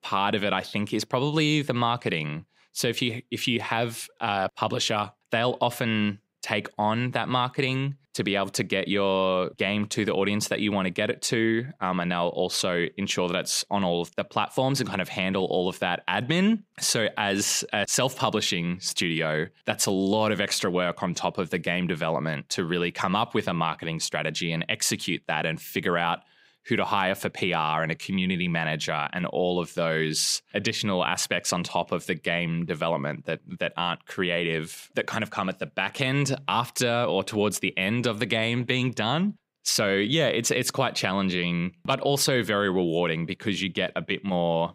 part of it i think is probably the marketing so if you if you have a publisher they'll often Take on that marketing to be able to get your game to the audience that you want to get it to. Um, and they'll also ensure that it's on all of the platforms and kind of handle all of that admin. So, as a self publishing studio, that's a lot of extra work on top of the game development to really come up with a marketing strategy and execute that and figure out who to hire for PR and a community manager and all of those additional aspects on top of the game development that that aren't creative that kind of come at the back end after or towards the end of the game being done so yeah it's it's quite challenging but also very rewarding because you get a bit more